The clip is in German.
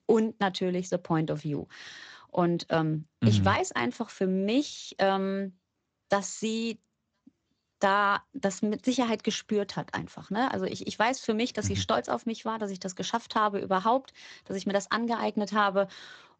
und natürlich The Point of View. Und ähm, mhm. ich weiß einfach für mich, ähm, dass sie da das mit Sicherheit gespürt hat, einfach. Ne? Also ich, ich weiß für mich, dass sie mhm. stolz auf mich war, dass ich das geschafft habe, überhaupt, dass ich mir das angeeignet habe.